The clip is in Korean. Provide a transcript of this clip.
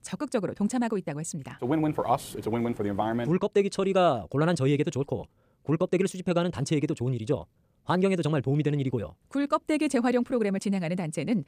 적극적으로 동참하고 있다고 했습니다 굴 껍데기 처리가 곤란한 저희에게도 좋고 굴 껍데기를 수집해가는 단체에게도 좋은 일이죠 환경에도 정말 도움이 되는 일이고요 굴 껍데기 재활용 프로그램을 진행하는 단체는